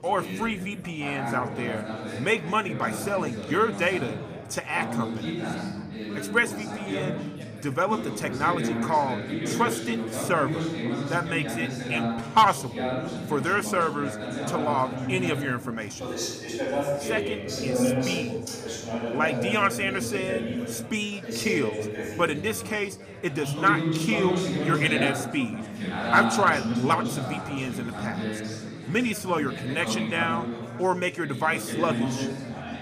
or free VPNs out there make money by selling your data to ad companies. ExpressVPN developed a technology called Trusted Server. That makes it impossible for their servers to log any of your information. Second is speed. Like Deion Sanders said, speed kills. But in this case, it does not kill your internet speed. I've tried lots of VPNs in the past. Many slow your connection down or make your device sluggish.